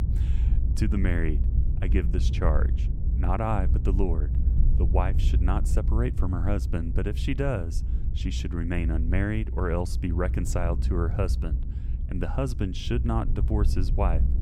To the married, I give this charge, not I but the Lord. The wife should not separate from her husband, but if she does, she should remain unmarried or else be reconciled to her husband and the husband should not divorce his wife